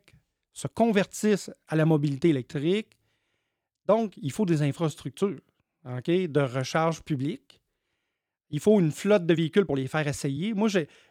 se convertisse à la mobilité électrique. Donc, il faut des infrastructures okay, de recharge publique. Il faut une flotte de véhicules pour les faire essayer. Moi, je,